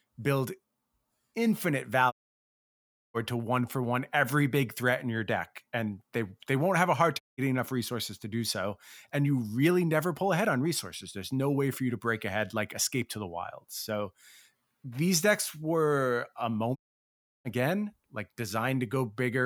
build infinite value afford to one for one every big threat in your deck and they they won't have a hard time getting enough resources to do so and you really never pull ahead on resources there's no way for you to break ahead like escape to the wild so these decks were a moment again like designed to go